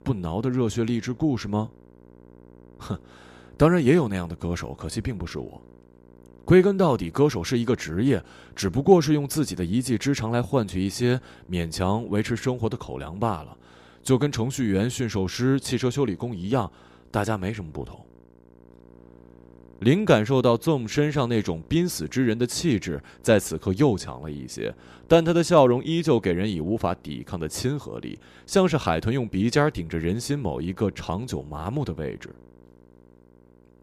不挠的热血励志故事吗？哼。当然也有那样的歌手，可惜并不是我。归根到底，歌手是一个职业，只不过是用自己的一技之长来换取一些勉强维持生活的口粮罢了，就跟程序员、驯兽师、汽车修理工一样，大家没什么不同。灵感受到 ZOOM 身上那种濒死之人的气质，在此刻又强了一些，但他的笑容依旧给人以无法抵抗的亲和力，像是海豚用鼻尖顶着人心某一个长久麻木的位置。